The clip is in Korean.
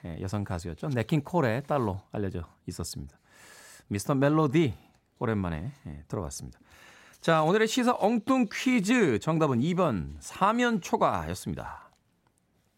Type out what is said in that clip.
여성 가수였죠 네킹 콜의 딸로 알려져 있었습니다 미스터 멜로디 오랜만에 들어봤습니다 자 오늘의 시사 엉뚱 퀴즈 정답은 (2번) (4면초가) 였습니다.